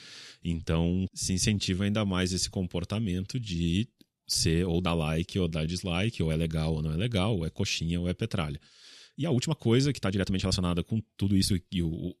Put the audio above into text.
Então se incentiva ainda mais esse comportamento de ser ou dar like ou dar dislike, ou é legal ou não é legal, ou é coxinha ou é petralha. E a última coisa que está diretamente relacionada com tudo isso, e o,